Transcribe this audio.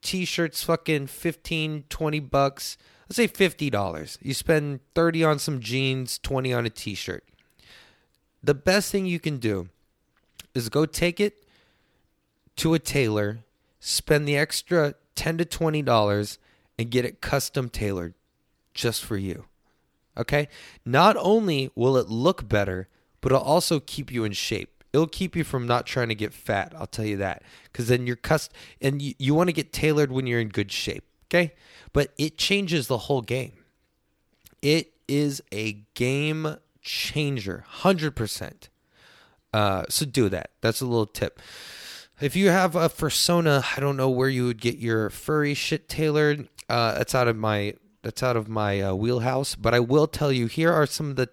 T-shirts fucking 15, 20 bucks, let's say $50. You spend 30 on some jeans, 20 on a t-shirt. The best thing you can do is go take it to a tailor, spend the extra 10 to $20 and get it custom tailored just for you. Okay? Not only will it look better, but it'll also keep you in shape it'll keep you from not trying to get fat i'll tell you that because then you're cussed, and you, you want to get tailored when you're in good shape okay but it changes the whole game it is a game changer 100% uh, so do that that's a little tip if you have a persona i don't know where you would get your furry shit tailored that's uh, out of my that's out of my uh, wheelhouse, but I will tell you here are some of the